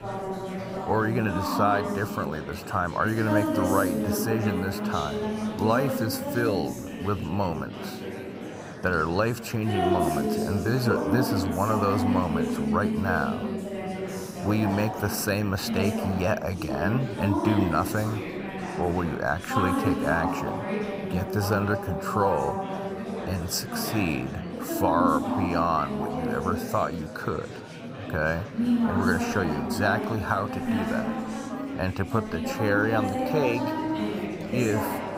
Or are you going to decide differently this time? Are you going to make the right decision this time? Life is filled with moments that are life-changing moments and these are this is one of those moments right now will you make the same mistake yet again and do nothing or will you actually take action get this under control and succeed far beyond what you ever thought you could okay and we're going to show you exactly how to do that and to put the cherry on the cake if